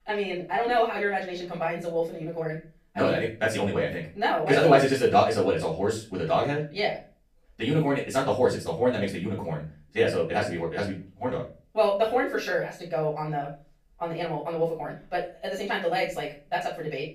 I mean, I don't know how your imagination combines a wolf and a unicorn. I no, mean, I think that's the only way. I think. No, because if- otherwise it's just a dog. It's a what? It's a horse with a dog head. Yeah. The unicorn, it's not the horse; it's the horn that makes the unicorn. Yeah, so it has to be it has to be horn dog. Well, the horn for sure has to go on the on the animal on the wolf of corn. But at the same time, the legs like that's up for debate.